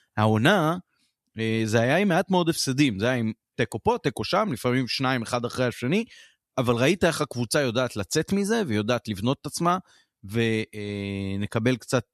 העונה, זה היה עם מעט מאוד הפסדים, זה היה עם תיקו פה, תיקו שם, לפעמים שניים אחד אחרי השני, אבל ראית איך הקבוצה יודעת לצאת מזה ויודעת לבנות את עצמה. ונקבל